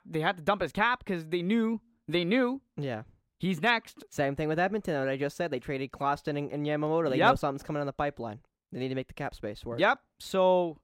They had to dump his cap because they knew. They knew. Yeah. He's next. Same thing with Edmonton. Though. What I just said, they traded Klaustin and Yamamoto. They yep. know something's coming on the pipeline. They need to make the cap space work. Yep. So,